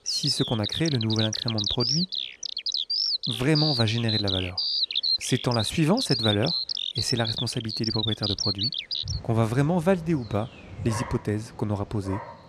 si ce qu'on a créé, le nouvel incrément de produit, vraiment va générer de la valeur. C'est en la suivant cette valeur, et c'est la responsabilité des propriétaires de produits qu'on va vraiment valider ou pas les hypothèses qu'on aura posées